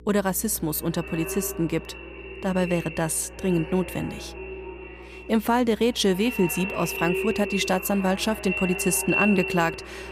oder Rassismus unter Polizisten gibt. Dabei wäre das dringend notwendig. Im Fall der Rätsche Wefelsieb aus Frankfurt hat die Staatsanwaltschaft den Polizisten angeklagt,